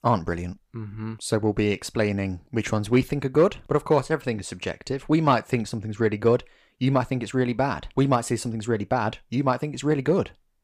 aren't brilliant. Mm-hmm. So we'll be explaining which ones we think are good, but of course, everything is subjective. We might think something's really good, you might think it's really bad. We might say something's really bad, you might think it's really good.